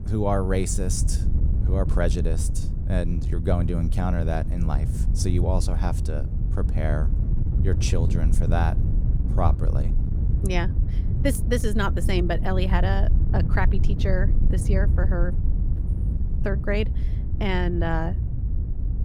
who are racist, who are prejudiced, and you're going to encounter that in life. So you also have to prepare your children for that properly. Yeah, this, this is not the same, but Ellie had a, a crappy teacher this year for her third grade and